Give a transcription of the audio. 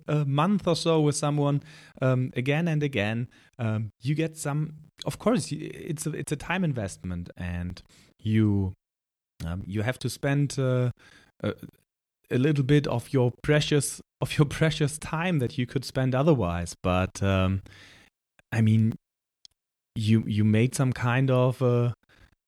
uh, month or so with someone um, again and again, um, you get some. Of course, it's a, it's a time investment, and you um, you have to spend uh, a, a little bit of your precious of your precious time that you could spend otherwise. But um, I mean, you you made some kind of. Uh,